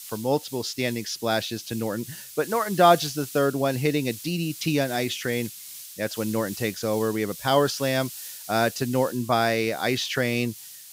for multiple standing splashes to norton but norton dodges the third one hitting a ddt on ice train that's when norton takes over we have a power slam uh, to norton by ice train